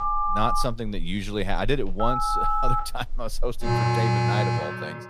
um, not something that usually. Ha- I did it once. Other time I was hosting for David Knight of all things,